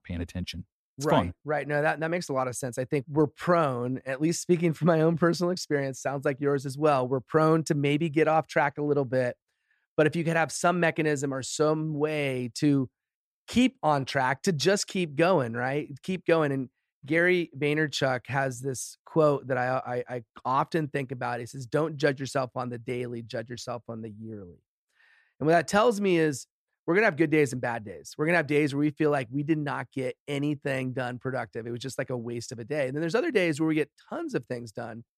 paying attention. It's right. Fun. Right. No, that, that makes a lot of sense. I think we're prone, at least speaking from my own personal experience, sounds like yours as well. We're prone to maybe get off track a little bit. But if you could have some mechanism or some way to keep on track, to just keep going, right? Keep going. And Gary Vaynerchuk has this quote that I, I, I often think about. He says, Don't judge yourself on the daily, judge yourself on the yearly. And what that tells me is we're going to have good days and bad days. We're going to have days where we feel like we did not get anything done productive, it was just like a waste of a day. And then there's other days where we get tons of things done.